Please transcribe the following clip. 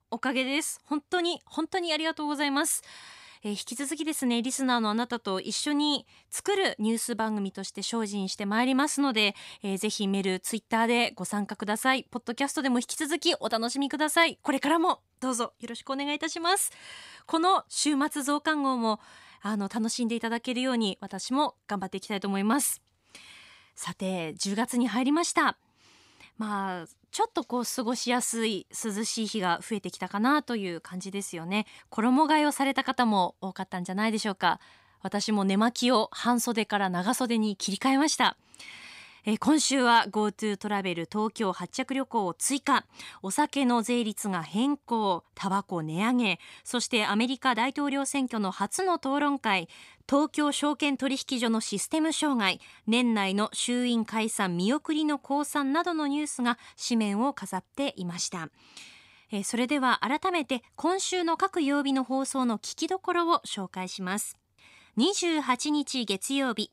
おかげです。本当に、本当にありがとうございます。えー、引き続きですね、リスナーのあなたと一緒に作るニュース番組として精進してまいりますので、えー、ぜひメール、ツイッターでご参加ください。ポッドキャストでも引き続きお楽しみください。これからもどうぞよろしくお願いいたします。この週末増刊号も、あの、楽しんでいただけるように私も頑張っていきたいと思います。さて10月に入りましたちょっと過ごしやすい涼しい日が増えてきたかなという感じですよね衣替えをされた方も多かったんじゃないでしょうか私も寝巻きを半袖から長袖に切り替えました今週は GoTo トラベル東京発着旅行を追加、お酒の税率が変更、タバコ値上げ、そしてアメリカ大統領選挙の初の討論会、東京証券取引所のシステム障害、年内の衆院解散、見送りの降参などのニュースが紙面を飾っていました。それでは改めて今週の各曜日の放送の聞きどころを紹介します。28日月曜日